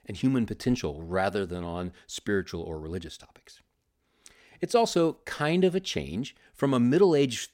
and human potential rather than on spiritual or religious topics. It's also kind of a change from a middle age